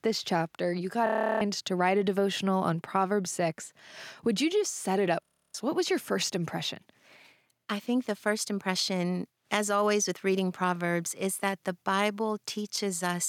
this chapter, you got assigned to write a devotional on Proverbs 6. Would you just set it up us? What was your first impression? I think the first impression, as always with reading Proverbs, is that the Bible teaches